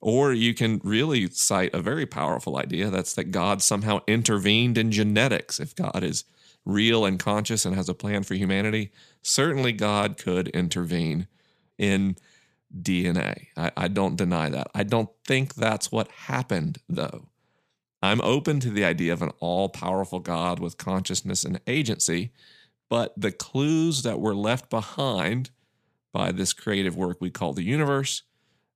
or you can really cite a very powerful idea that's that god somehow intervened in genetics. if god is real and conscious and has a plan for humanity, certainly god could intervene. In DNA. I, I don't deny that. I don't think that's what happened, though. I'm open to the idea of an all powerful God with consciousness and agency, but the clues that were left behind by this creative work we call the universe